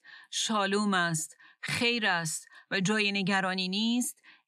شالوم است، خیر است و جای نگرانی نیست